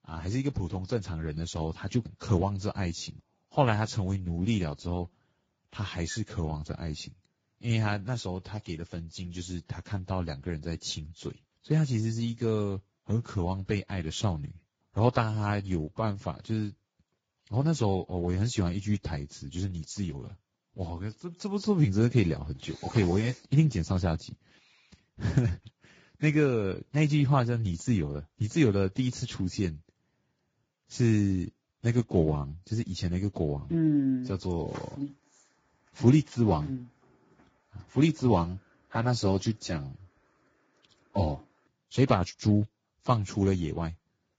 啊，还是一个普通正常人的时候，他就渴望着爱情。后来他成为奴隶了之后，他还是渴望着爱情，因为他那时候他给的分镜就是他看到两个人在亲嘴，所以他其实是一个很渴望被爱的少女。然后，但他有办法，就是然后那时候哦，我也很喜欢一句台词，就是“你自由了”。哇，这这部作品真的可以聊很久。OK，我一定一定剪上下集。那个那一句话叫“你自由了”，“你自由了”第一次出现是。那个国王就是以前那个国王，嗯，叫做福利之王，福利之王。嗯、之王他那时候就讲哦，谁把猪放出了野外